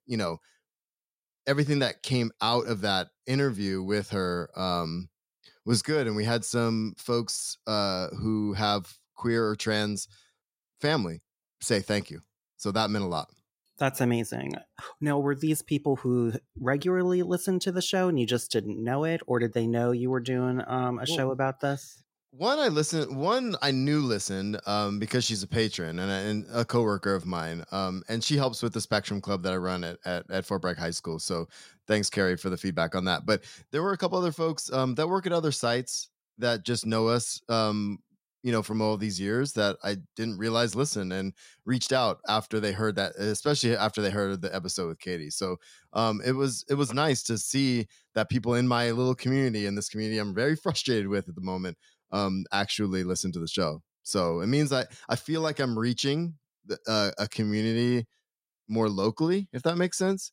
you know everything that came out of that interview with her um, was good. And we had some folks uh, who have queer or trans. Family, say thank you. So that meant a lot. That's amazing. Now, were these people who regularly listened to the show and you just didn't know it, or did they know you were doing um, a well, show about this? One I listened, one I knew listened um, because she's a patron and a, a co worker of mine, um, and she helps with the Spectrum Club that I run at, at, at Fort Bragg High School. So thanks, Carrie, for the feedback on that. But there were a couple other folks um, that work at other sites that just know us. Um, you know from all these years that i didn't realize listen and reached out after they heard that especially after they heard the episode with katie so um, it was it was nice to see that people in my little community in this community i'm very frustrated with at the moment um actually listen to the show so it means i i feel like i'm reaching the, uh, a community more locally if that makes sense